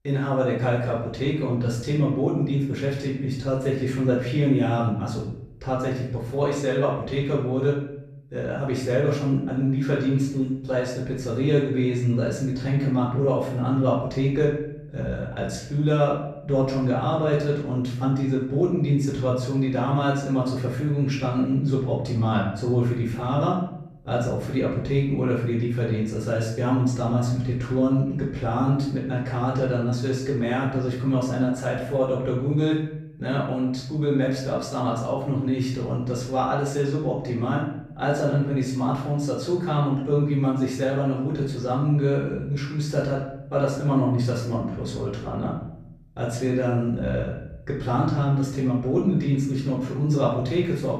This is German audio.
Inhaber der Kalka Apotheke. Und das Thema Botendienst beschäftigt mich tatsächlich schon seit vielen Jahren. Also tatsächlich bevor ich selber Apotheker wurde habe ich selber schon an den Lieferdiensten, sei es eine Pizzeria gewesen, da ist ein Getränkemarkt oder auf eine andere Apotheke. Äh, als Schüler dort schon gearbeitet und fand diese Botendienstsituation, die damals immer zur Verfügung stand, suboptimal, sowohl für die Fahrer als auch für die Apotheken oder für die Lieferdienste. Das heißt, wir haben uns damals mit den Touren geplant mit einer Karte. Dann hast du es gemerkt. Also ich komme aus einer Zeit vor Dr. Google ne, und Google Maps gab es damals auch noch nicht und das war alles sehr suboptimal. Als dann irgendwann die Smartphones dazukamen und irgendwie man sich selber eine Route zusammengeschustert hat, war das immer noch nicht das Mann-Plus-Ultra. Ne? Als wir dann äh, geplant haben, das Thema Botendienst nicht nur für unsere Apotheke zu